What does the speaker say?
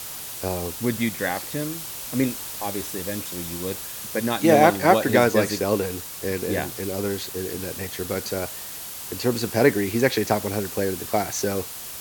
Uh, Would you draft so, him? I mean, obviously eventually you would but not yeah after, after, after guys design- like selden and and, yeah. and others in, in that nature but uh in terms of pedigree he's actually a top 100 player in the class so uh